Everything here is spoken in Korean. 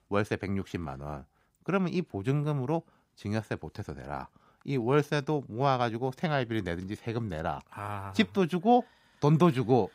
월세 160만 원. 그러면 이 보증금으로 증여세 보태서 내라. 이 월세도 모아가지고 생활비를 내든지 세금 내라. 아. 집도 주고, 돈도 주고.